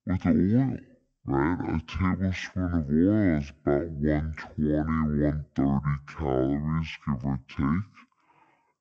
with oil, right? A tablespoon of oil is about 120, 130 calories, give or take.